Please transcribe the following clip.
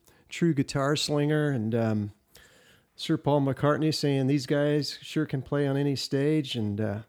true guitar slinger and um Sir Paul McCartney saying these guys sure can play on any stage and uh